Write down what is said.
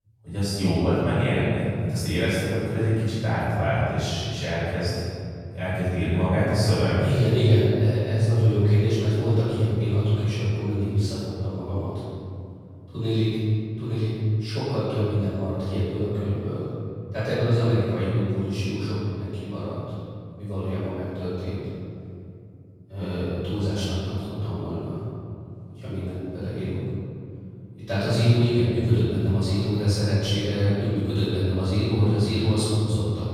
hogy azt jó volt megélni? Tehát azt érezted, amikor ez egy kicsit átvált, és, és, elkezd, elkezd írni magát a szöveg? Igen, igen, ez nagyon jó kérdés, mert voltak ilyen pillanatok, és olyankor mindig visszafogtam magamat. Tudnélik, tudnélik, sokkal több minden maradt ki ebből a könyvből. Tehát ebből az amerikai útból is jó sok minden kimaradt, ami valójában megtörtént. Túlzásnak tartottam volna, hogyha mindent beleírok. Tehát az író, igen, működött bennem az író, de szerencsére úgy működött bennem az író, hogy az író az húzotta.